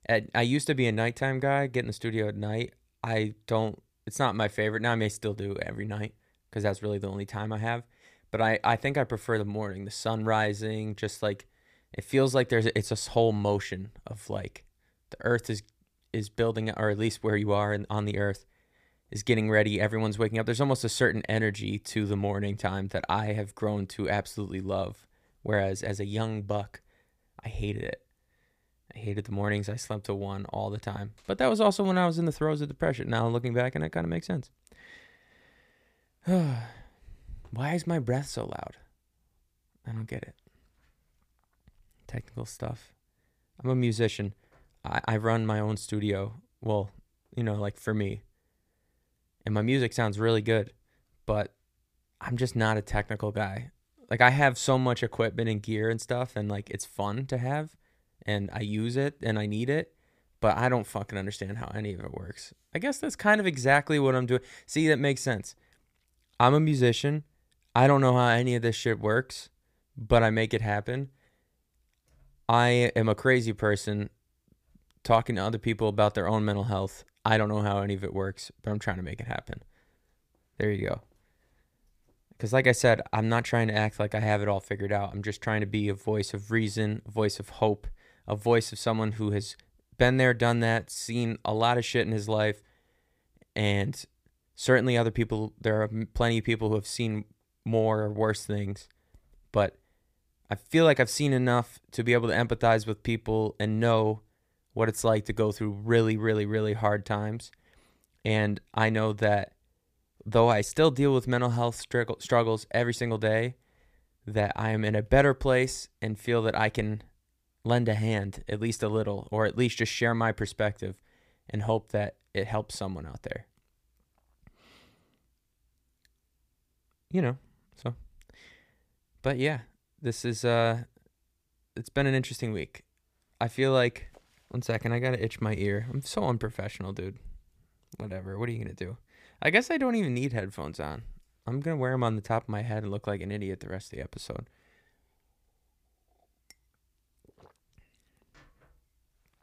I used to be a nighttime guy. Get in the studio at night. I don't. It's not my favorite. Now I may still do every night because that's really the only time I have. But I, I, think I prefer the morning. The sun rising, just like, it feels like there's. It's this whole motion of like, the earth is, is building or at least where you are on the earth, is getting ready. Everyone's waking up. There's almost a certain energy to the morning time that I have grown to absolutely love. Whereas as a young buck, I hated it. I hated the mornings, I slept to one all the time. But that was also when I was in the throes of depression. Now looking back and it kind of makes sense. Why is my breath so loud? I don't get it. Technical stuff. I'm a musician. I, I run my own studio. Well, you know, like for me. And my music sounds really good, but I'm just not a technical guy. Like I have so much equipment and gear and stuff, and like it's fun to have. And I use it and I need it, but I don't fucking understand how any of it works. I guess that's kind of exactly what I'm doing. See, that makes sense. I'm a musician. I don't know how any of this shit works, but I make it happen. I am a crazy person talking to other people about their own mental health. I don't know how any of it works, but I'm trying to make it happen. There you go. Because, like I said, I'm not trying to act like I have it all figured out. I'm just trying to be a voice of reason, a voice of hope. A voice of someone who has been there, done that, seen a lot of shit in his life. And certainly, other people, there are plenty of people who have seen more or worse things. But I feel like I've seen enough to be able to empathize with people and know what it's like to go through really, really, really hard times. And I know that though I still deal with mental health struggles every single day, that I am in a better place and feel that I can lend a hand at least a little or at least just share my perspective and hope that it helps someone out there you know so but yeah this is uh it's been an interesting week i feel like one second i got to itch my ear i'm so unprofessional dude whatever what are you going to do i guess i don't even need headphones on i'm going to wear them on the top of my head and look like an idiot the rest of the episode